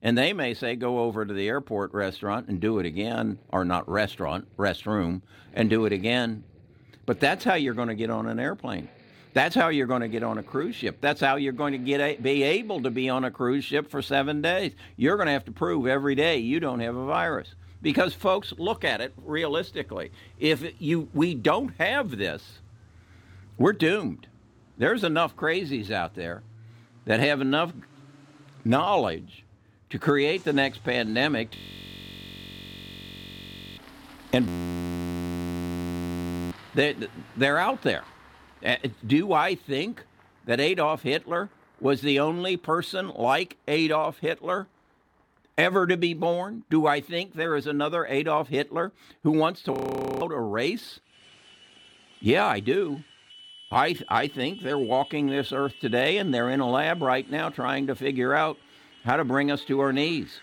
And they may say, Go over to the airport restaurant and do it again, or not restaurant, restroom, and do it again. But that's how you're going to get on an airplane. That's how you're going to get on a cruise ship. That's how you're going to get a, be able to be on a cruise ship for seven days. You're going to have to prove every day you don't have a virus because folks look at it realistically. If you we don't have this, we're doomed. There's enough crazies out there that have enough knowledge to create the next pandemic to and They, they're out there. Do I think that Adolf Hitler was the only person like Adolf Hitler ever to be born? Do I think there is another Adolf Hitler who wants to out a race? Yeah, I do. I, I think they're walking this earth today and they're in a lab right now trying to figure out how to bring us to our knees.